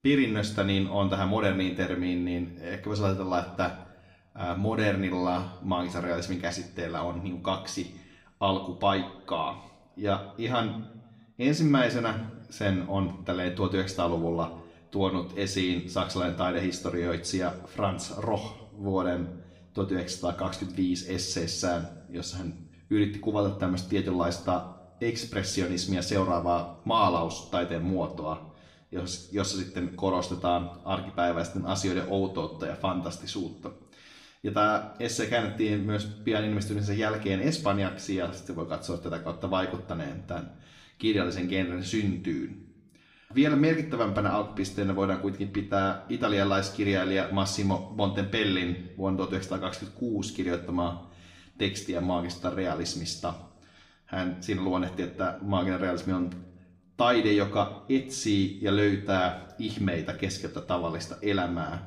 perinnöstä, niin on tähän moderniin termiin, niin ehkä voisi ajatella, että modernilla maagisarrealismin käsitteellä on kaksi alkupaikkaa. Ja ihan ensimmäisenä sen on 1900-luvulla tuonut esiin saksalainen taidehistorioitsija Franz Roh vuoden 1925 esseessään, jossa hän yritti kuvata tämmöistä tietynlaista ekspressionismia seuraavaa maalaustaiteen muotoa, jossa sitten korostetaan arkipäiväisten asioiden outoutta ja fantastisuutta. Ja tämä essee käännettiin myös pian ilmestymisen jälkeen Espanjaksi, ja sitten voi katsoa, että tätä kautta vaikuttaneen tämän kirjallisen genren syntyyn. Vielä merkittävämpänä alkupisteenä voidaan kuitenkin pitää italialaiskirjailija Massimo Montenpellin vuonna 1926 kirjoittamaa tekstiä maagista realismista. Hän siinä luonnehti, että maaginen realismi on taide, joka etsii ja löytää ihmeitä keskeltä tavallista elämää.